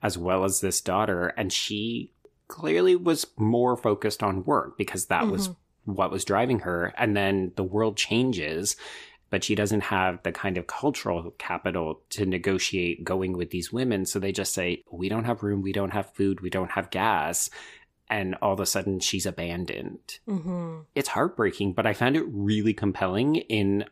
as well as this daughter, and she clearly was more focused on work because that mm-hmm. was what was driving her. And then the world changes but she doesn't have the kind of cultural capital to negotiate going with these women so they just say we don't have room we don't have food we don't have gas and all of a sudden she's abandoned mm-hmm. it's heartbreaking but i found it really compelling in